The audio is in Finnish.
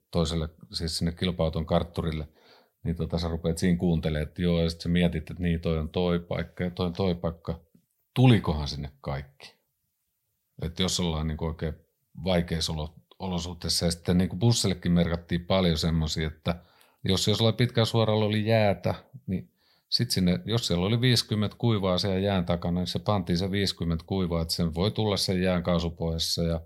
toiselle, siis sinne kilpauton kartturille, niin tuota, sä rupeat siinä kuuntelemaan, että joo, ja sitten mietit, että niin, toi on toi paikka, ja toi on toi paikka, tulikohan sinne kaikki. Että jos ollaan niinku oikein vaikeissa olosuhteissa, ja sitten niinku bussillekin merkattiin paljon semmoisia, että jos jos ollaan pitkään suoralla oli jäätä, niin sitten jos siellä oli 50 kuivaa siellä jään takana, niin se pantiin se 50 kuivaa, että sen voi tulla sen jään ja